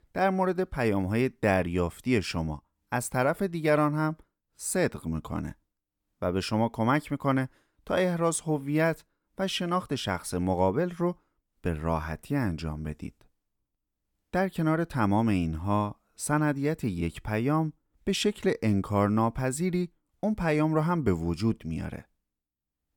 در مورد پیام های دریافتی شما از طرف دیگران هم صدق میکنه. و به شما کمک میکنه تا احراز هویت و شناخت شخص مقابل رو به راحتی انجام بدید. در کنار تمام اینها، سندیت یک پیام به شکل انکار ناپذیری اون پیام رو هم به وجود میاره.